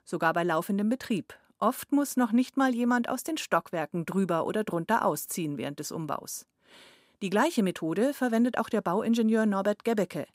sogar bei laufendem Betrieb. Oft muss noch nicht mal jemand aus den Stockwerken drüber oder drunter ausziehen während des Umbaus. Die gleiche Methode verwendet auch der Bauingenieur Norbert Gebecke.